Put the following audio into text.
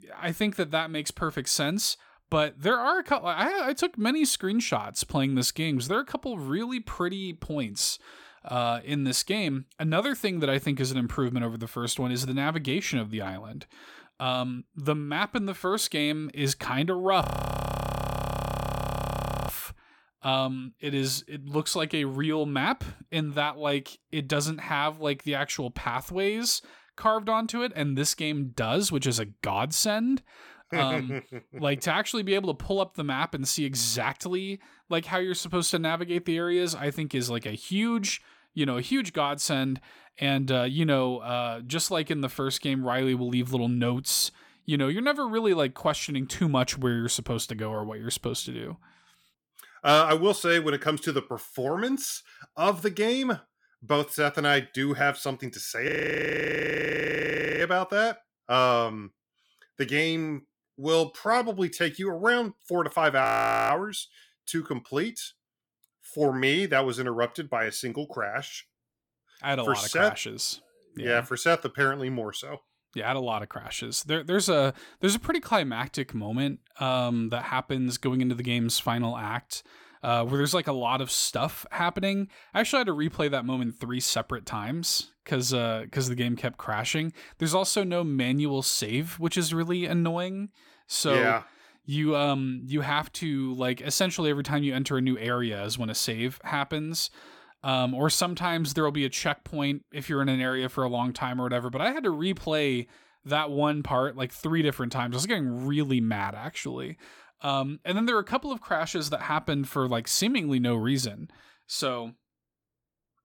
I think that that makes perfect sense. But there are a couple. I, I took many screenshots playing this game. So there are a couple really pretty points uh, in this game. Another thing that I think is an improvement over the first one is the navigation of the island. Um, the map in the first game is kind of rough. Um, it is it looks like a real map in that like it doesn't have like the actual pathways carved onto it and this game does, which is a godsend. Um, like to actually be able to pull up the map and see exactly like how you're supposed to navigate the areas, I think is like a huge, you know, a huge godsend. And uh, you know, uh, just like in the first game, Riley will leave little notes. You know, you're never really like questioning too much where you're supposed to go or what you're supposed to do. Uh, I will say, when it comes to the performance of the game, both Seth and I do have something to say about that. Um, the game will probably take you around four to five hours to complete. For me, that was interrupted by a single crash. I had a for lot Seth, of crashes. Yeah. yeah, for Seth, apparently more so. Yeah, I had a lot of crashes. There, there's a there's a pretty climactic moment um, that happens going into the game's final act, uh, where there's like a lot of stuff happening. I actually had to replay that moment three separate times because because uh, the game kept crashing. There's also no manual save, which is really annoying. So yeah. you um, you have to like essentially every time you enter a new area is when a save happens. Um, or sometimes there will be a checkpoint if you're in an area for a long time or whatever but i had to replay that one part like 3 different times i was getting really mad actually um, and then there were a couple of crashes that happened for like seemingly no reason so